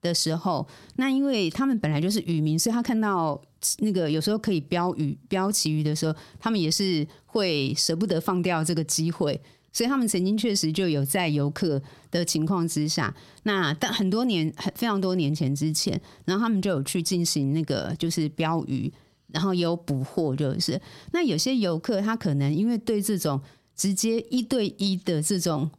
的时候，那因为他们本来就是渔民，所以他看到那个有时候可以标鱼、标旗鱼的时候，他们也是会舍不得放掉这个机会。所以他们曾经确实就有在游客的情况之下，那但很多年、很非常多年前之前，然后他们就有去进行那个就是标语，然后也有捕获，就是那有些游客他可能因为对这种直接一对一的这种